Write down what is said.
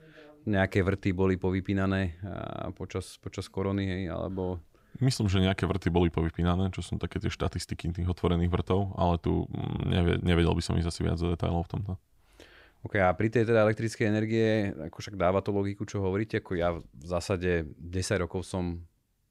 nejaké vrty boli povypínané počas, počas, korony, hej, alebo... Myslím, že nejaké vrty boli povypínané, čo sú také tie štatistiky tých otvorených vrtov, ale tu nevedel by som ísť asi viac detailov. detajlov v tomto. Okay, a pri tej teda elektrickej energie, ako však dáva to logiku, čo hovoríte, ako ja v zásade 10 rokov som